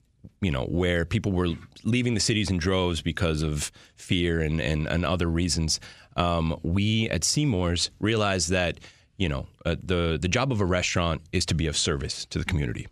you know where people were leaving the cities in droves because of fear and and, and other reasons. Um, we at Seymour's realized that you know uh, the the job of a restaurant is to be of service to the community,